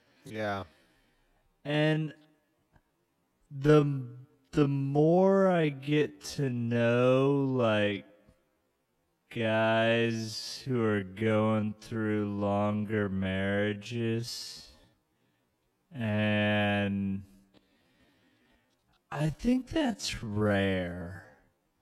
yeah. and the, the more i get to know like guys who are going through longer marriages, and i think that's rare.